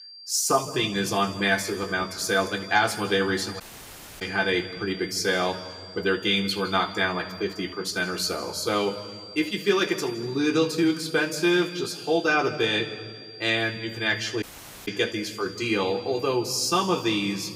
something is on massive amounts of sales. Like Asmo Day recently had a pretty big sale where their games were knocked down like fifty percent or so. So if you feel like it's a little too expensive, just hold out a bit. And you can actually get these for a deal. Although some of these